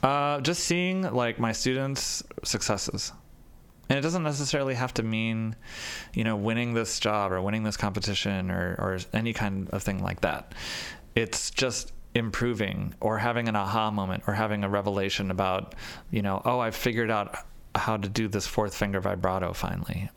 just seeing like my students' successes. And it doesn't necessarily have to mean, you know, winning this job or winning this competition or, or any kind of thing like that. It's just improving or having an aha moment or having a revelation about, you know, oh, I've figured out how to do this fourth finger vibrato finally.